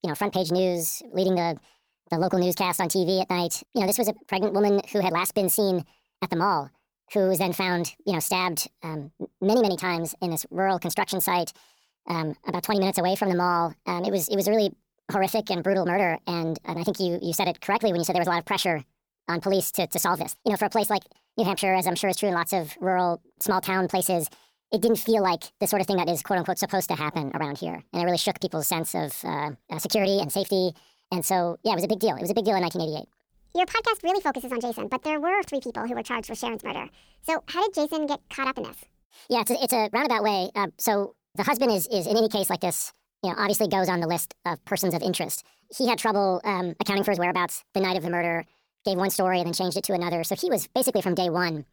you know front page news leading the the local newscast on tv at night you know this was a pregnant woman who had last been seen at the mall who was then found, you know, stabbed um, many, many times in this rural construction site, um, about twenty minutes away from the mall. Um, it was it was a really horrific and brutal murder, and and I think you you said it correctly when you said there was a lot of pressure on police to to solve this. You know, for a place like New Hampshire, as I'm sure is true in lots of rural small town places, it didn't feel like. The sort of thing that is "quote unquote" supposed to happen around here, and it really shook people's sense of uh, uh, security and safety. And so, yeah, it was a big deal. It was a big deal in nineteen eighty-eight. Your podcast really focuses on Jason, but there were three people who were charged with Sharon's murder. So, how did Jason get caught up in this? Yeah, it's a, it's a roundabout way. Uh, so, the husband is is in any case like this. You know, obviously goes on the list. Of persons of interest. He had trouble um, accounting for his whereabouts the night of the murder, gave one story and then changed it to another. So he was basically from day one,